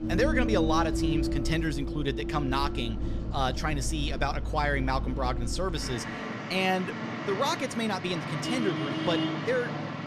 And there are gonna be a lot of teams, contenders included, that come knocking, uh, trying to see about acquiring Malcolm Brogdon's services. And the Rockets may not be in the contender group, but they're